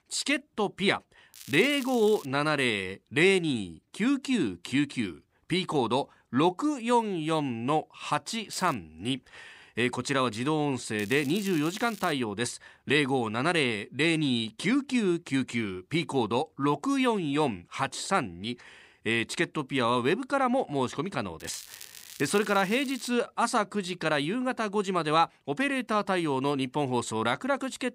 チケットピア0570-029999。p コード644-832、えー、こちらは自動音声で24時間対応です 0570-02999p コード644-832、えー、チケットピアはウェブからも申し込み可能ですそれから平日朝9時から夕方5時まではオペレーター対応の日本放送楽楽チケ